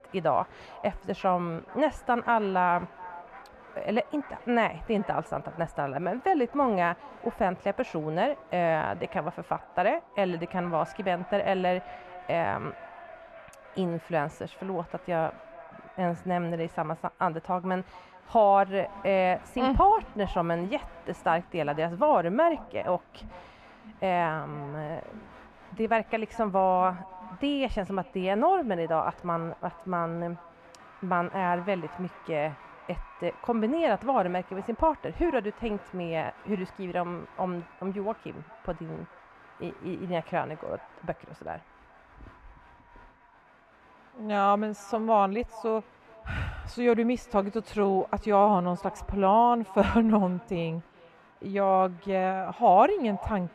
idag, eftersom nästan alla, eller inte, nej, det är inte alls sant att nästan alla, men väldigt många offentliga personer, eh, det kan vara författare, eller det kan vara skribenter, eller eh, influencers, förlåt att jag ens nämner det i samma andetag, men har eh, sin mm. partner som en jättestark del av deras varumärke, och eh, det verkar liksom vara, det känns som att det är normen idag, att, man, att man, man är väldigt mycket ett kombinerat varumärke med sin partner. Hur har du tänkt med hur du skriver om, om, om Joakim på din, i, i, i dina krönikor och böcker och sådär? Ja, men som vanligt så, så gör du misstaget att tro att jag har någon slags plan för någonting jag har ingen